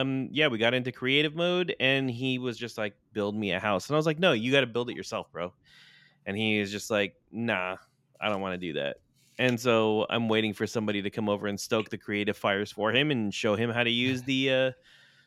yeah we got into creative mode and he was just like build me a house and I was like no you got to build it yourself bro and he was just like nah i don't want to do that and so i'm waiting for somebody to come over and stoke the creative fires for him and show him how to use the uh